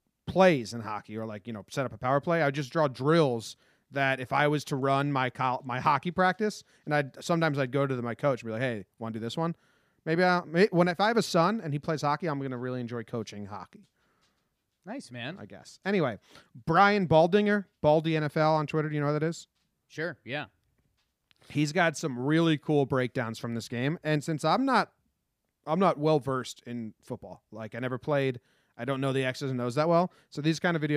plays in hockey or like, you know, set up a power play. I would just draw drills that if I was to run my, col- my hockey practice and I'd, sometimes I'd go to the, my coach and be like, Hey, want to do this one? Maybe I'll maybe, when, if I have a son and he plays hockey, I'm going to really enjoy coaching hockey. Nice man. I guess. Anyway, Brian Baldinger, Baldy NFL on Twitter. Do you know what that is? Sure. Yeah. He's got some really cool breakdowns from this game. And since I'm not. I'm not well versed in football. Like I never played. I don't know the X's and O's that well. So these kind of